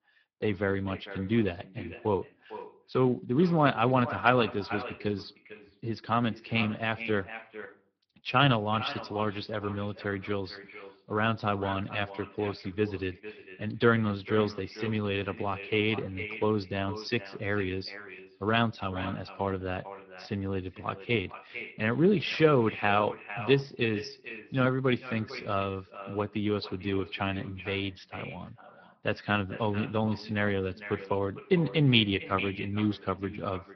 they very much can do that end quote so the reason why i wanted to highlight this was because his comments came after china launched its largest ever military drills around taiwan after pelosi visited and during those drills they simulated a blockade and they closed down six areas around taiwan as part of that simulated blockade and it really showed how this is you know everybody thinks of what the US would do if China invades Taiwan that's kind of the only the only scenario that's put forward in in media coverage and news coverage of